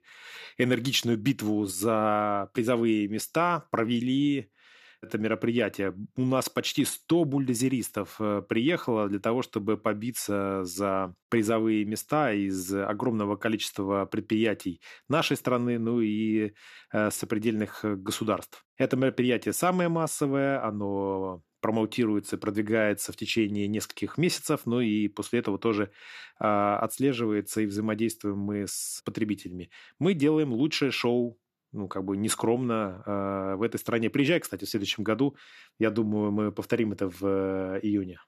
энергичную битву за призовые места провели это мероприятие. У нас почти 100 бульдозеристов приехало для того, чтобы побиться за призовые места из огромного количества предприятий нашей страны, ну и сопредельных государств. Это мероприятие самое массовое. Оно промоутируется, продвигается в течение нескольких месяцев. Ну и после этого тоже отслеживается и взаимодействуем мы с потребителями. Мы делаем лучшее шоу. Ну, как бы нескромно э, в этой стране приезжай, кстати, в следующем году. Я думаю, мы повторим это в э, июне.